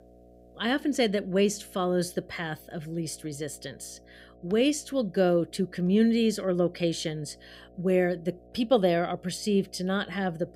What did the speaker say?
I often say that waste follows the path of least resistance. Waste will go to communities or locations where the people there are perceived to not have the